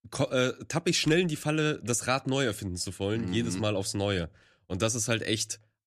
tappe ich schnell in die Falle, das Rad neu erfinden zu wollen, mhm. jedes Mal aufs Neue. Und das ist halt echt